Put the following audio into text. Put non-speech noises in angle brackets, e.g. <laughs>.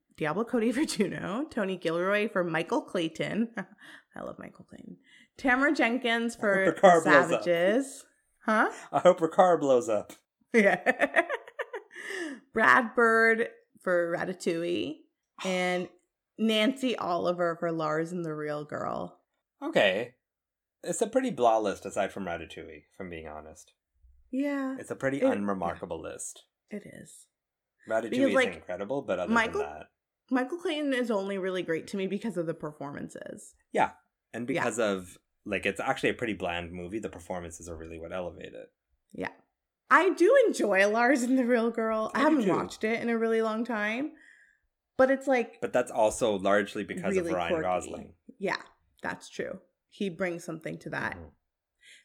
Diablo Cody for Juno. Tony Gilroy for Michael Clayton. <laughs> I love Michael Clayton. Tamara Jenkins for car Savages. Huh? I hope her car blows up. <laughs> yeah. <laughs> Brad Bird for Ratatouille. And <sighs> Nancy Oliver for Lars and the Real Girl. Okay. It's a pretty blah list aside from Ratatouille, if I'm being honest. Yeah. It's a pretty it, unremarkable yeah. list. It is. Radichilli like, is incredible, but other Michael, than that. Michael Clayton is only really great to me because of the performances. Yeah. And because yeah. of, like, it's actually a pretty bland movie. The performances are really what elevate it. Yeah. I do enjoy Lars and the Real Girl. How I haven't you? watched it in a really long time, but it's like. But that's also largely because really of Ryan Gosling. Yeah, that's true. He brings something to that. Mm-hmm.